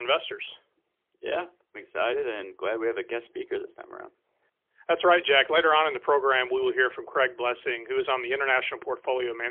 Yeah, I'm excited and glad we have a guest speaker this time around. That's right, Jack. Later on in the program, we will hear from Craig Blessing, who is on the International Portfolio